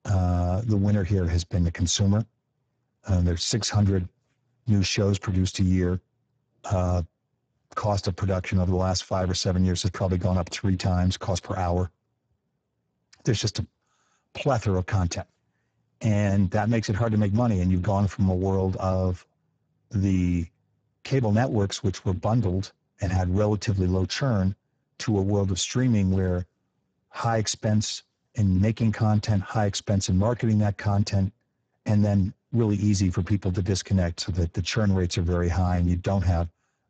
Uh, the winner here has been the consumer. Um, there's 600 new shows produced a year. Uh, cost of production over the last five or seven years has probably gone up three times, cost per hour. there's just a plethora of content. and that makes it hard to make money. and you've gone from a world of the cable networks which were bundled and had relatively low churn to a world of streaming where High expense in making content, high expense in marketing that content, and then really easy for people to disconnect so that the churn rates are very high and you don't have